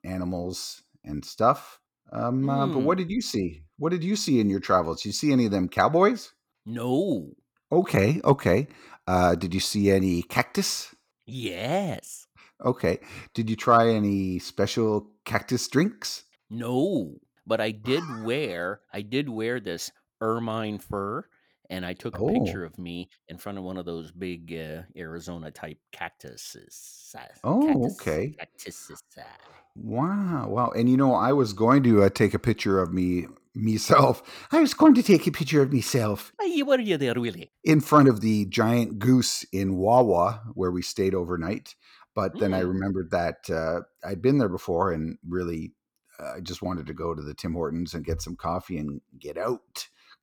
animals. And stuff, um, uh, mm. but what did you see? What did you see in your travels? You see any of them cowboys? No. Okay. Okay. Uh, did you see any cactus? Yes. Okay. Did you try any special cactus drinks? No. But I did wear. I did wear this ermine fur. And I took a oh. picture of me in front of one of those big uh, Arizona-type cactuses. Uh, oh, cactus, okay. Cactuses, uh. Wow. Wow. And you know, I was going to uh, take a picture of me myself. I was going to take a picture of myself. You were you there, Willie? Really? In front of the giant goose in Wawa, where we stayed overnight. But mm-hmm. then I remembered that uh, I'd been there before, and really, I uh, just wanted to go to the Tim Hortons and get some coffee and get out.